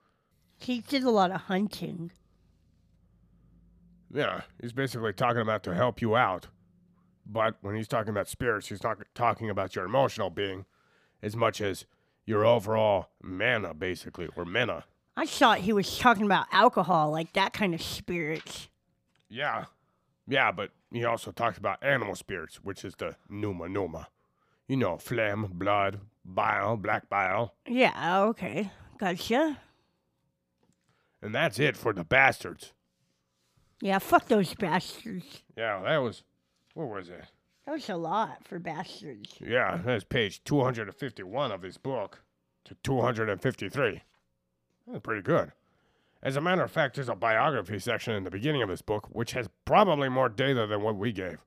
he did a lot of hunting yeah he's basically talking about to help you out but when he's talking about spirits he's not talking about your emotional being as much as your overall mana basically or mena i thought he was talking about alcohol like that kind of spirits yeah yeah but. He also talked about animal spirits, which is the pneuma pneuma. You know, phlegm, blood, bile, black bile. Yeah, okay. Gotcha. And that's it for the bastards. Yeah, fuck those bastards. Yeah, well, that was. What was it? That was a lot for bastards. Yeah, that's page 251 of his book to 253. That was pretty good as a matter of fact there's a biography section in the beginning of this book which has probably more data than what we gave